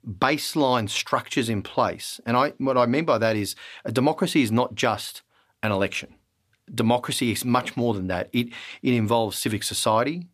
baseline structures in place and I, what I mean by that is a democracy is not just an election democracy is much more than that it it involves civic society